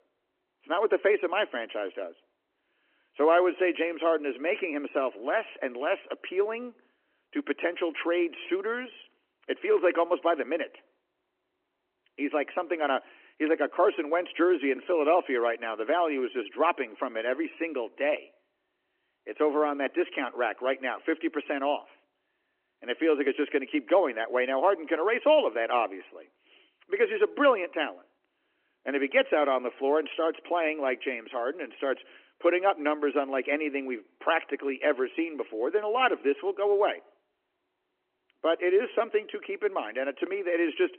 It's not what the face of my franchise does. So I would say James Harden is making himself less and less appealing to potential trade suitors. It feels like almost by the minute. He's like something on a he's like a Carson Wentz jersey in Philadelphia right now. The value is just dropping from it every single day. It's over on that discount rack right now, fifty percent off. And it feels like it's just gonna keep going that way. Now Harden can erase all of that, obviously, because he's a brilliant talent. And if he gets out on the floor and starts playing like James Harden and starts putting up numbers unlike anything we've practically ever seen before, then a lot of this will go away. But it is something to keep in mind. And to me, that is just,